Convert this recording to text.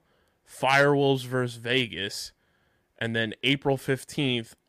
Firewolves versus Vegas, and then April 15th,